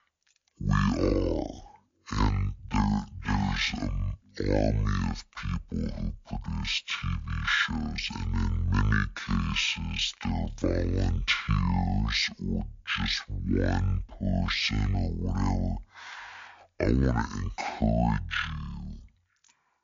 we are and there, there's an army of people who produce tv shows and in many cases they're volunteers or just one person or whatever i want to encourage you